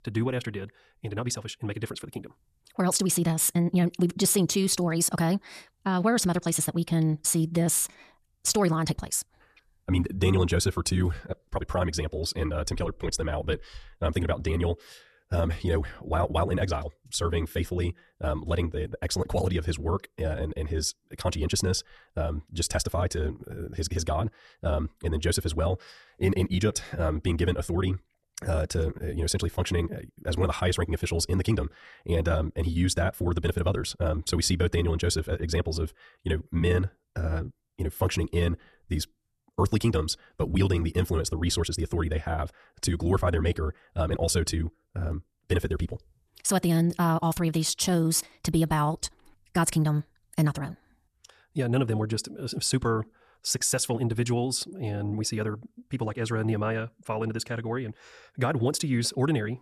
to do what esther did and to not be selfish and make a difference for the kingdom where else do we see this and you know we've just seen two stories okay uh where are some other places that we can see this storyline take place i mean daniel and joseph are two uh, Probably prime examples, and uh, Tim Keller points them out. But I'm um, thinking about Daniel, um, you know, while while in exile, serving faithfully, um, letting the the excellent quality of his work uh, and and his conscientiousness um, just testify to uh, his his God, um, and then Joseph as well, in in Egypt, um, being given authority. Uh, to, uh, you know, essentially functioning uh, as one of the highest ranking officials in the kingdom. And, um, and he used that for the benefit of others. Um, so we see both Daniel and Joseph uh, examples of, you know, men, uh, you know, functioning in these earthly kingdoms, but wielding the influence, the resources, the authority they have to glorify their maker, um, and also to, um, Benefit their people. So at the end, uh, all three of these chose to be about God's kingdom and not their own. Yeah, none of them were just uh, super successful individuals. And we see other people like Ezra and Nehemiah fall into this category. And God wants to use ordinary